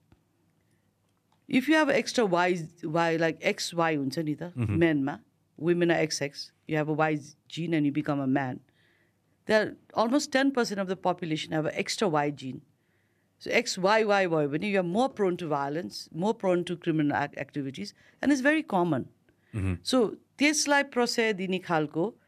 if you have extra y like X, y mm-hmm. men ma, women are Xx, you have a y gene and you become a man. Are, almost 10 percent of the population have an extra y gene. So X, y, y, y, when you are more prone to violence, more prone to criminal activities, and it's very common. Mm-hmm. So this